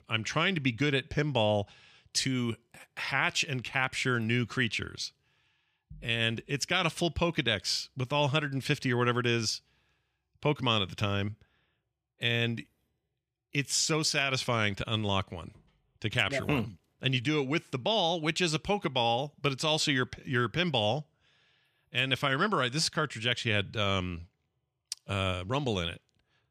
I'm trying to be good at pinball to hatch and capture new creatures. And it's got a full Pokedex with all 150 or whatever it is Pokemon at the time. And it's so satisfying to unlock one, to capture one. And you do it with the ball, which is a Pokeball, but it's also your your pinball. And if I remember right, this cartridge actually had um, uh, Rumble in it.